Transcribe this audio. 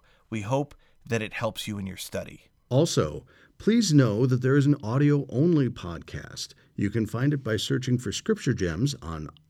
We hope that it helps you in your study. Also, please know that there is an audio-only podcast. You can find it by searching for Scripture Gems on